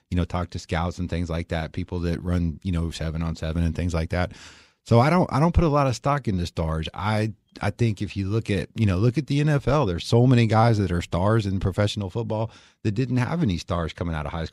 you know, talk to scouts and things like that, people that run, you know, seven on seven and things like that. So I don't I don't put a lot of stock into stars. I I think if you look at, you know, look at the NFL. There's so many guys that are stars in professional football that didn't have any stars coming out of high